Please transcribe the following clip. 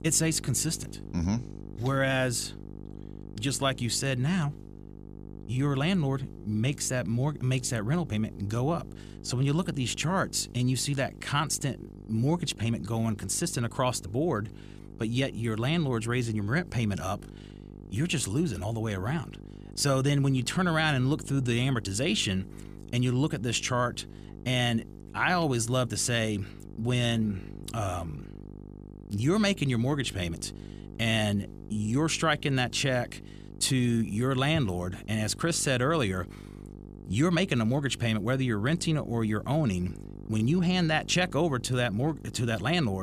It stays consistent mm-hmm. Whereas just like you said now, your landlord makes that mortgage, makes that rental payment go up. So when you look at these charts and you see that constant mortgage payment going consistent across the board, but yet your landlord's raising your rent payment up, you're just losing all the way around. So then, when you turn around and look through the amortization, and you look at this chart, and I always love to say, when um, you're making your mortgage payment, and you're striking that check to your landlord, and as Chris said earlier, you're making a mortgage payment whether you're renting or you're owning. When you hand that check over to that mor- to that